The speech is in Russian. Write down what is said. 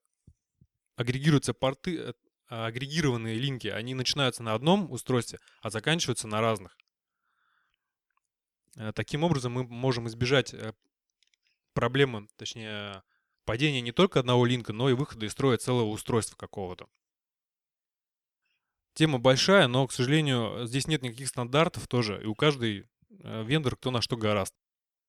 э, агрегируются порты агрегированные линки, они начинаются на одном устройстве, а заканчиваются на разных. Таким образом, мы можем избежать проблемы, точнее, падения не только одного линка, но и выхода из строя целого устройства какого-то. Тема большая, но, к сожалению, здесь нет никаких стандартов тоже, и у каждого вендор кто на что гораст.